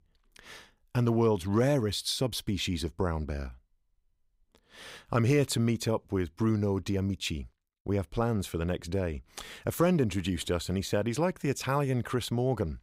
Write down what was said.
And the world's rarest subspecies of brown bear. I'm here to meet up with Bruno Diamici. We have plans for the next day. A friend introduced us and he said he's like the Italian Chris Morgan.